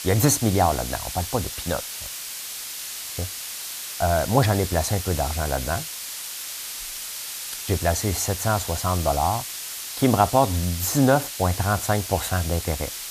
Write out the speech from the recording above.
Il y a 10 milliards là-dedans, on ne parle pas de pinot. Okay? Euh, moi, j'en ai placé un peu d'argent là-dedans. J'ai placé 760 dollars, qui me rapporte 19,35 d'intérêt. Je